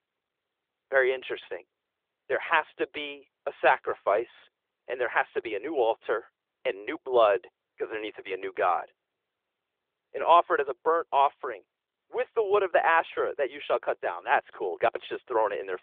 Very interesting. There has to be a sacrifice, and there has to be a new altar and new blood. Because there needs to be a new God. And offer it as a burnt offering with the wood of the asherah that you shall cut down. That's cool. God's just throwing it in their